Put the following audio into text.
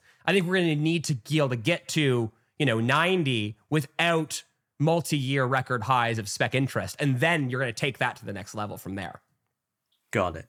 i think we're going to need to be able to get to you know, 90 without multi year record highs of spec interest. And then you're going to take that to the next level from there. Got it.